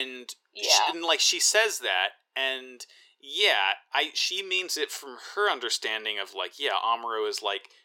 yeah. she, and like she says that, and yeah, I she means it from her understanding of like yeah, Amro is like